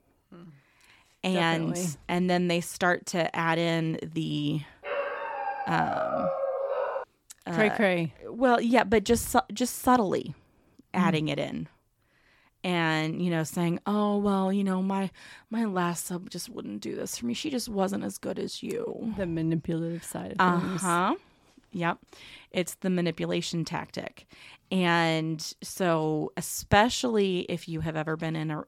And, Definitely. and then they start to add in the, um, uh, cray cray. well, yeah, but just, just subtly adding mm-hmm. it in and, you know, saying, oh, well, you know, my, my last sub just wouldn't do this for me. She just wasn't as good as you. The manipulative side of things. Uh-huh. Yep, it's the manipulation tactic, and so especially if you have ever been in a